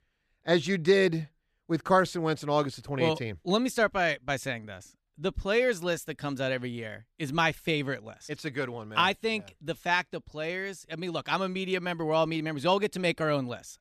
as you did with Carson Wentz in August of twenty eighteen. Well, let me start by, by saying this: the players list that comes out every year is my favorite list. It's a good one, man. I think yeah. the fact of players. I mean, look, I'm a media member. We're all media members. We all get to make our own list.